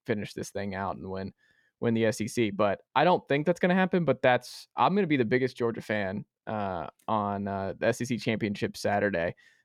finish this thing out and win, win the SEC. But I don't think that's going to happen. But that's, I'm going to be the biggest Georgia fan uh, on uh, the SEC championship Saturday